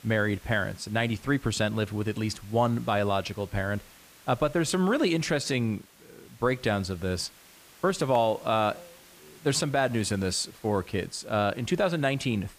married parents 93% lived with at least one biological parent uh, but there's some really interesting breakdowns of this first of all uh, there's some bad news in this for kids uh, in